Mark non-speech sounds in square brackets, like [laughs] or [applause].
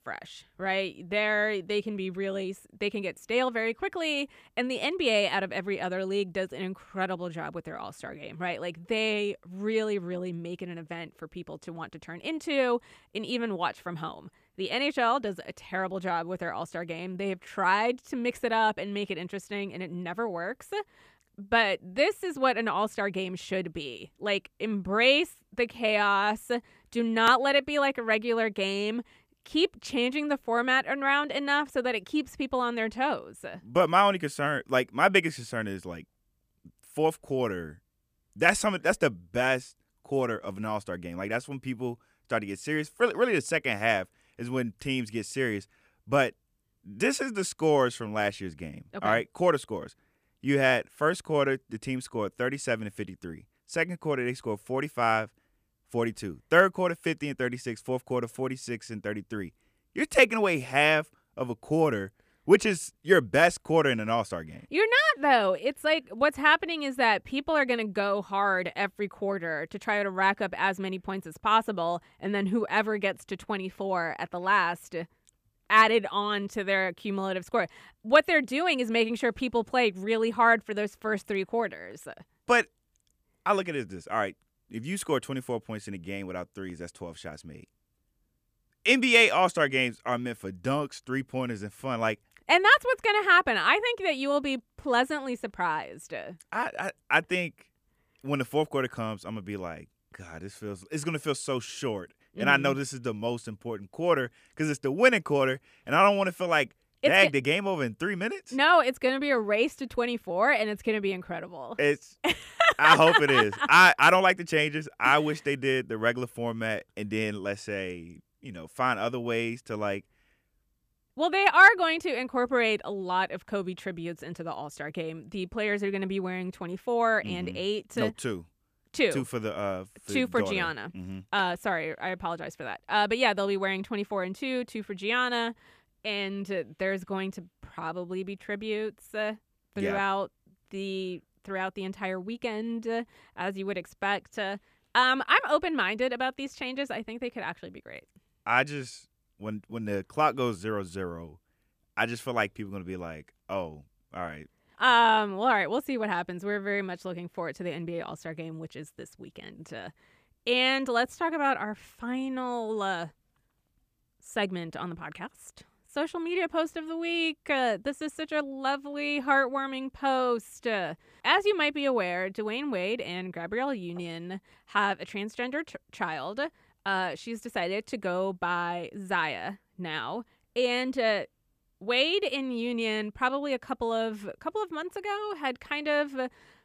fresh right They're, they can be really they can get stale very quickly and the nba out of every other league does an incredible job with their all-star game right like they really really make it an event for people to want to turn into and even watch from home the nhl does a terrible job with their all-star game they have tried to mix it up and make it interesting and it never works but this is what an all-star game should be like embrace the chaos do not let it be like a regular game keep changing the format around enough so that it keeps people on their toes but my only concern like my biggest concern is like fourth quarter that's something that's the best quarter of an all-star game like that's when people start to get serious really, really the second half is when teams get serious but this is the scores from last year's game okay. all right quarter scores you had first quarter, the team scored 37 and 53. Second quarter, they scored 45, 42. Third quarter, 50 and 36. Fourth quarter, 46 and 33. You're taking away half of a quarter, which is your best quarter in an all star game. You're not, though. It's like what's happening is that people are going to go hard every quarter to try to rack up as many points as possible. And then whoever gets to 24 at the last added on to their cumulative score what they're doing is making sure people play really hard for those first three quarters but i look at it as this all right if you score 24 points in a game without threes that's 12 shots made nba all-star games are meant for dunks three pointers and fun like and that's what's gonna happen i think that you will be pleasantly surprised I, I i think when the fourth quarter comes i'm gonna be like god this feels it's gonna feel so short and mm-hmm. I know this is the most important quarter because it's the winning quarter, and I don't want to feel like, dang, the game over in three minutes. No, it's going to be a race to twenty-four, and it's going to be incredible. It's. [laughs] I hope it is. I I don't like the changes. I wish they did the regular format, and then let's say you know find other ways to like. Well, they are going to incorporate a lot of Kobe tributes into the All Star game. The players are going to be wearing twenty-four mm-hmm. and eight. No two. Two. two for the uh. For two the for Gianna. Mm-hmm. Uh, sorry, I apologize for that. Uh, but yeah, they'll be wearing 24 and two. Two for Gianna, and uh, there's going to probably be tributes uh, throughout yeah. the throughout the entire weekend, uh, as you would expect. Uh, um, I'm open-minded about these changes. I think they could actually be great. I just when when the clock goes zero zero, I just feel like people are gonna be like, oh, all right. Um, well, all right, we'll see what happens. We're very much looking forward to the NBA All Star game, which is this weekend. Uh, and let's talk about our final uh, segment on the podcast Social media post of the week. Uh, this is such a lovely, heartwarming post. Uh, as you might be aware, Dwayne Wade and Gabrielle Union have a transgender t- child. Uh, she's decided to go by Zaya now, and uh, Wade in Union probably a couple of a couple of months ago had kind of